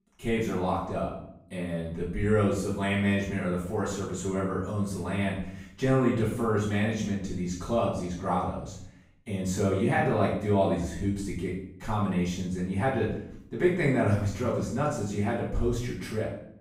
caves are locked up and the bureaus of land management or the forest service, whoever owns the land, generally defers management to these clubs, these grottos. And so you had to like do all these hoops to get combinations and you had to the big thing that always drove us nuts is you had to post your trip.